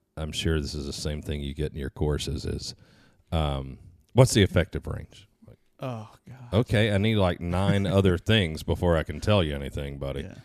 I'm sure this is the same thing you get in your courses is um what's the effective range? Oh god. Okay, I need like nine other things before I can tell you anything, buddy.